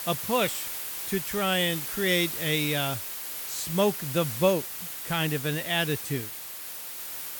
a push to try and create a uh, smoke the vote kind of an attitude.